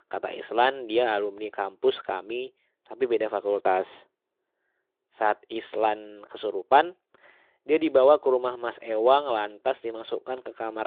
kata Islan, dia alumni kampus kami tapi beda fakultas. Saat Islan kesurupan, dia dibawa ke rumah Mas Ewang lantas dimasukkan ke